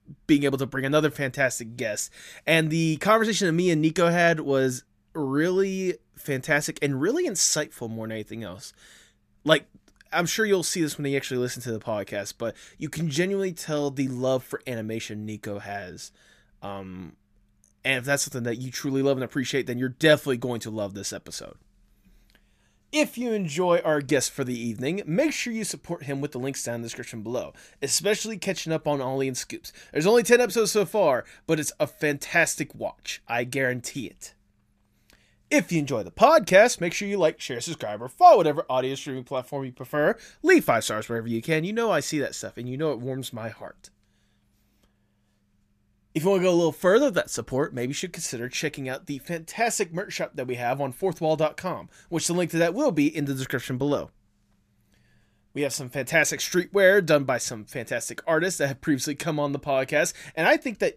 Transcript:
being able to bring another fantastic guest. And the conversation that me and Nico had was really fantastic and really insightful more than anything else. Like, I'm sure you'll see this when you actually listen to the podcast, but you can genuinely tell the love for animation Nico has. Um,. And if that's something that you truly love and appreciate, then you're definitely going to love this episode. If you enjoy our guest for the evening, make sure you support him with the links down in the description below, especially catching up on Ollie and Scoops. There's only 10 episodes so far, but it's a fantastic watch. I guarantee it. If you enjoy the podcast, make sure you like, share, subscribe, or follow whatever audio streaming platform you prefer. Leave five stars wherever you can. You know I see that stuff, and you know it warms my heart if you want to go a little further with that support maybe you should consider checking out the fantastic merch shop that we have on forthwall.com which the link to that will be in the description below we have some fantastic streetwear done by some fantastic artists that have previously come on the podcast and i think that